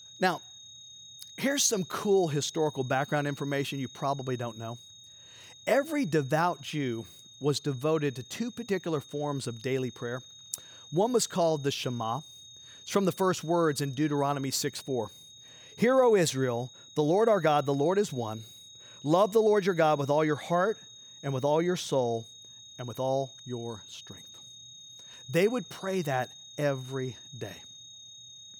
Now, here's some cool historical background information you probably don't know. Every devout Jew was devoted to two particular forms of daily prayer. One was called the Shema. It's from the first words in Deuteronomy 6:4. Hear O Israel, the Lord our God, the Lord is one. Love the Lord your God with all your heart and with all your soul and with all your strength. They would pray that every day.